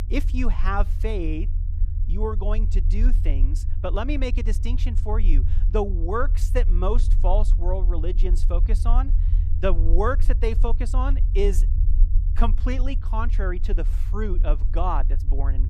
if you have faith you are going to do things but let me make a distinction for you the works that most false world religions focus on the works that they focus on is completely contrary to the fruit of god that's born in,